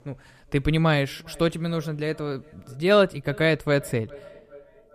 ну ты понимаешь, что тебе нужно для этого сделать и какая твоя